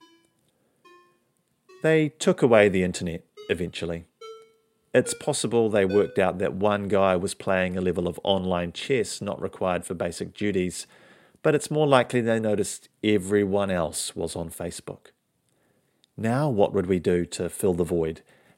They took away the internet, eventually. It's possible they worked out that one guy was playing a level of online chess not required for basic duties, but it's more likely they noticed everyone else was on Facebook. Now, what would we do to fill the void?